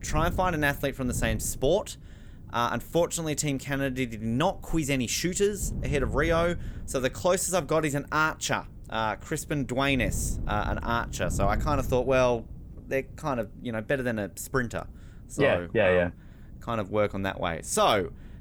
try and find an athlete from the same sport. Uh, unfortunately, Team Kennedy did not quiz any shooters ahead of Rio, so the closest I've got is an archer, uh, Crispin Duanis, uh an archer. So I kind of thought, well, they're kind of you know better than a sprinter. So yeah, yeah. Um, yeah. Kind of work on that way. So